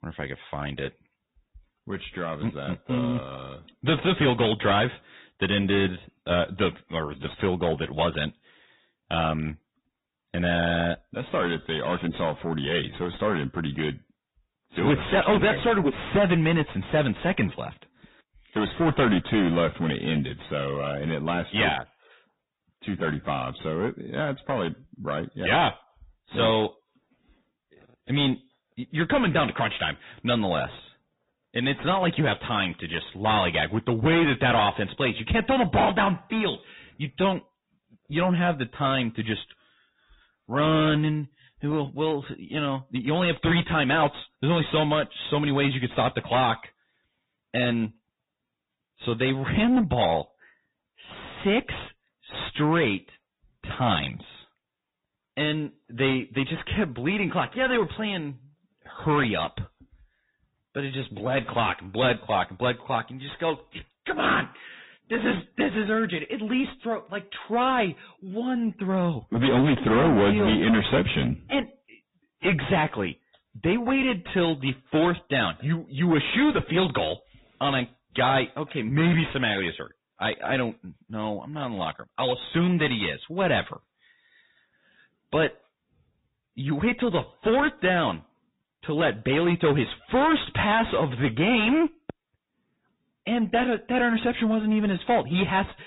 if I could find it. Which drive is that? Mm-hmm. Uh the the field goal drive that ended uh the or the field goal that wasn't. Um and, uh, that started at the Arkansas forty-eight, so it started in pretty good. With se- oh, that started with seven minutes and seven seconds left. It was four thirty-two left when it ended. So, uh, and it lasted yeah two thirty-five. So, it, yeah, it's probably right. Yeah. yeah. So, yeah. I mean, you're coming down to crunch time, nonetheless, and it's not like you have time to just lollygag with the way that that offense plays. You can't throw the ball downfield. You don't. You don't have the time to just. Run and we'll, we'll, you know, you only have three timeouts. There's only so much, so many ways you could stop the clock, and so they ran the ball six straight times, and they they just kept bleeding clock. Yeah, they were playing, hurry up, but it just bled clock and bled clock and bled clock, and you just go, come on. This is this is urgent. At least throw, like try one throw. Well, the only one throw was field. the interception. And exactly. They waited till the fourth down. You you eschew the field goal on a guy. Okay, maybe is hurt. I, I don't know. I'm not in the locker room. I'll assume that he is. Whatever. But you wait till the fourth down to let Bailey throw his first pass of the game. And that, uh, that interception wasn't even his fault. He has